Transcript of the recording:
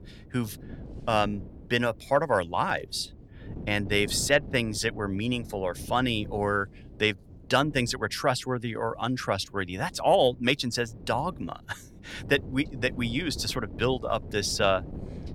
who've um, been a part of our lives and they've said things that were meaningful or funny or they've done things that were trustworthy or untrustworthy that's all Machen says dogma that we that we use to sort of build up this uh